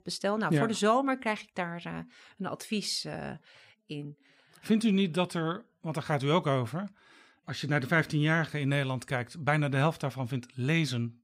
bestel. Nou, ja. Voor de zomer krijg ik daar uh, een Advies uh, in. Vindt u niet dat er, want daar gaat u ook over, als je naar de 15-jarigen in Nederland kijkt, bijna de helft daarvan vindt lezen